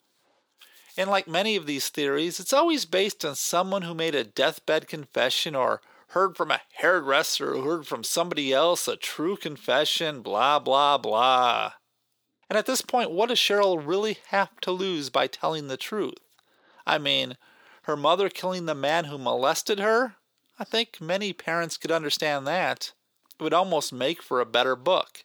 and like many of these theories it's always based on someone who made a deathbed confession or heard from a hairdresser or heard from somebody else a true confession blah blah blah and at this point, what does Cheryl really have to lose by telling the truth? I mean, her mother killing the man who molested her? I think many parents could understand that. It would almost make for a better book.